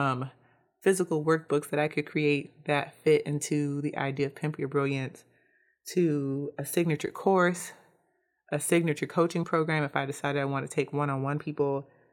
physical workbooks that I could create that fit into the idea of Pimp Your Brilliance to a signature course. A signature coaching program, if I decided I want to take one-on-one people